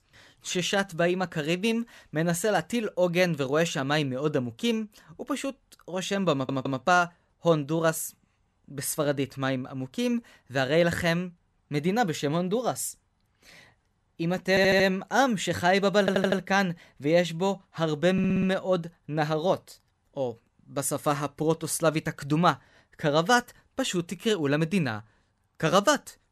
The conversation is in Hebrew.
ששת באים הקריבים, מנסה להטיל עוגן ורואה שהמים מאוד עמוקים, הוא פשוט רושם במפה הונדורס. בספרדית מים עמוקים, והרי לכם מדינה בשם הונדורס. אם אתם עם שחי בבלקן ויש בו הרבה מאוד נהרות, או בשפה הפרוטוסלבית הקדומה, קרבת פשוט תקראו למדינה קרבת